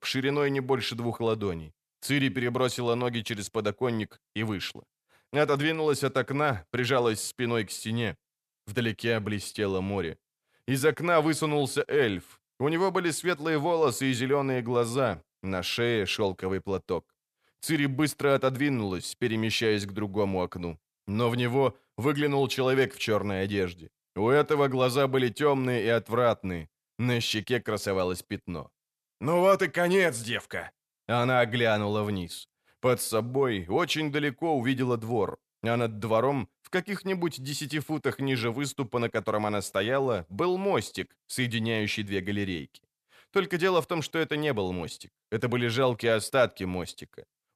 шириной не больше двух ладоней. Цири перебросила ноги через подоконник и вышла. Отодвинулась от окна, прижалась спиной к стене. Вдалеке блестело море. Из окна высунулся эльф. У него были светлые волосы и зеленые глаза, на шее шелковый платок. Цири быстро отодвинулась, перемещаясь к другому окну. Но в него выглянул человек в черной одежде. У этого глаза были темные и отвратные. На щеке красовалось пятно. «Ну вот и конец, девка!» Она оглянула вниз. Под собой очень далеко увидела двор, а над двором, в каких-нибудь десяти футах ниже выступа, на котором она стояла, был мостик, соединяющий две галерейки. Только дело в том, что это не был мостик. Это были жалкие остатки мостика.